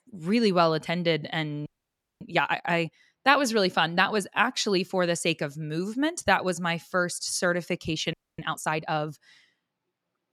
really well attended and yeah i i that was really fun that was actually for the sake of movement that was my first certification outside of